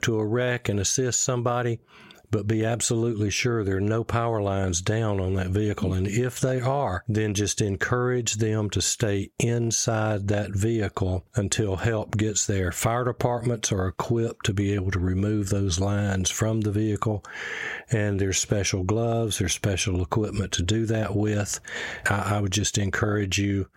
to a wreck and assist somebody but be absolutely sure there are no power lines down on that vehicle and if they are then just encourage them to stay inside that vehicle until help gets there fire departments are equipped to be able to remove those lines from the vehicle and there's special gloves, there's special equipment to do that with. I, I would just encourage you